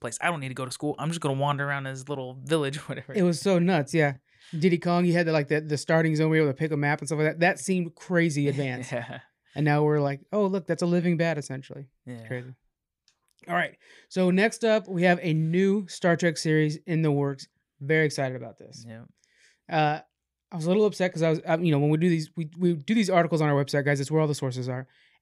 I don't need to go to school. I'm just gonna wander around in this little village, or whatever. It, it was so nuts. Yeah. Diddy Kong, you had the like the, the starting zone. we were able to pick a map and stuff like that. That seemed crazy advanced. yeah. And now we're like, oh, look, that's a living bat essentially. yeah it's crazy all right. So next up, we have a new Star Trek series in the works. Very excited about this. yeah. Uh, I was a little upset because I was you know when we do these we we do these articles on our website, guys, it's where all the sources are.